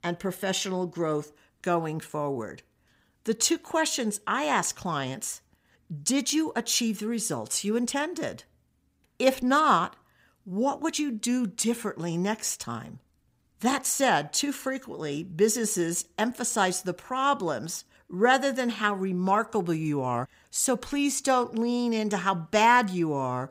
and professional growth going forward. The two questions I ask clients: Did you achieve the results you intended? If not, what would you do differently next time? That said, too frequently businesses emphasize the problems rather than how remarkable you are. So please don't lean into how bad you are,